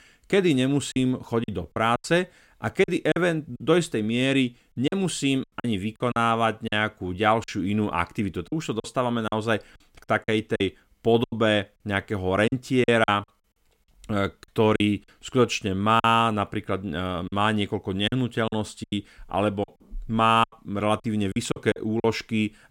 kedy nemusím chodiť do práce a kedy event do istej miery nemusím ani vykonávať nejakú ďalšiu inú aktivitu. To už sa dostávame naozaj k takej tej podobe nejakého rentiera, ktorý skutočne má napríklad má niekoľko nehnuteľností alebo má relatívne vysoké úložky